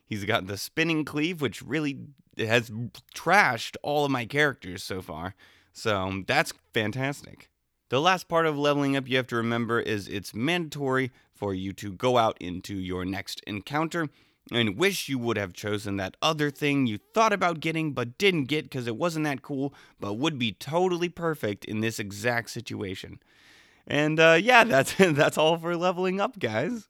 he's got the spinning cleave which really has trashed all of my characters so far so that's fantastic the last part of leveling up you have to remember is it's mandatory for you to go out into your next encounter and wish you would have chosen that other thing you thought about getting but didn't get because it wasn't that cool, but would be totally perfect in this exact situation. And uh, yeah, that's, that's all for leveling up, guys.